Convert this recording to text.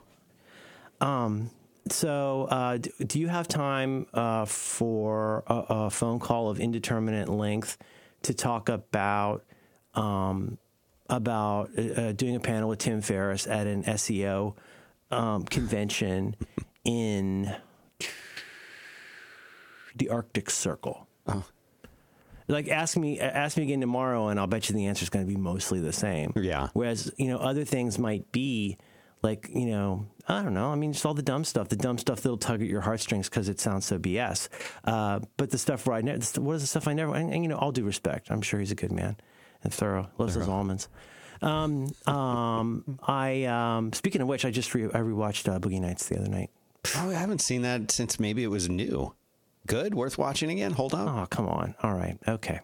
Um. So, uh, do you have time uh, for a, a phone call of indeterminate length to talk about um, about uh, doing a panel with Tim Ferriss at an SEO um, convention in the Arctic Circle? Oh. Like, ask me ask me again tomorrow, and I'll bet you the answer is going to be mostly the same. Yeah. Whereas, you know, other things might be like, you know. I don't know. I mean, it's all the dumb stuff. The dumb stuff that'll tug at your heartstrings because it sounds so BS. Uh, but the stuff where I never... What is the stuff I never? And, and you know, all due respect, I'm sure he's a good man and thorough. Loves his almonds. Um, um, I um, speaking of which, I just re- I rewatched uh, Boogie Nights the other night. Oh, I haven't seen that since maybe it was new. Good, worth watching again. Hold on. Oh, come on. All right. Okay.